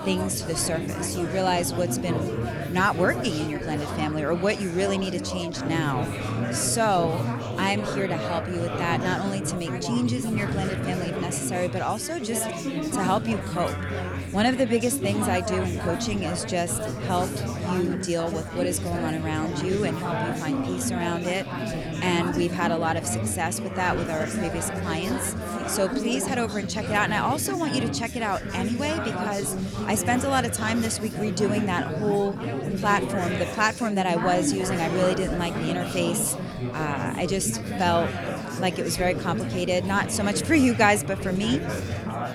things to the surface. You realize what's been not working in your blended family or what you really need to change now. So I'm here to help you with that, not only to make changes in your blended family if necessary, but also just to help you cope. One of the biggest things I do in coaching is just help you deal with what is going on around you and help you find peace around it. And we've had a lot of success with that with our previous clients. So please head over and check it out. And I also want you to check it out anyway because I spent a lot of time this week redoing that whole platform. The platform that I was using, I really didn't like the interface. Uh, I just felt like it was very complicated, not so much for you guys, but for me.